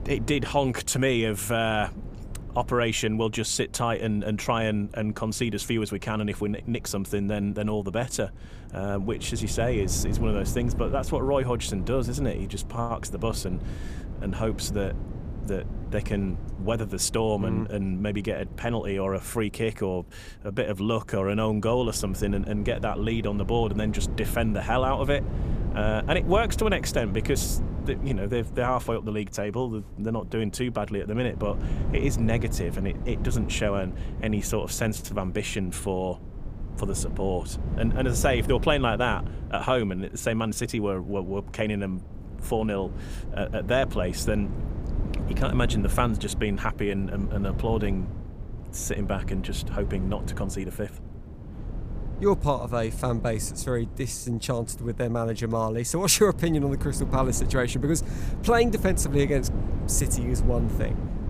it did honk to me of uh, operation. We'll just sit tight and, and try and, and concede as few as we can. And if we nick, nick something, then then all the better. Uh, which, as you say, is is one of those things. But that's what Roy Hodgson does, isn't it? He just parks the bus and and hopes that that they can weather the storm mm-hmm. and, and maybe get a penalty or a free kick or a bit of luck or an own goal or something and, and get that lead on the board and then just defend the hell out of it. Uh, and it works to an extent because. You know they're they're halfway up the league table. They're not doing too badly at the minute, but it is negative and it doesn't show any sort of sense of ambition for for the support. And and as I say, if they were playing like that at home, and same Man City were were caning them four nil at their place, then you can't imagine the fans just being happy and applauding, sitting back and just hoping not to concede a fifth. You're part of a fan base that's very disenchanted with their manager, Marley. So, what's your opinion on the Crystal Palace situation? Because playing defensively against City is one thing,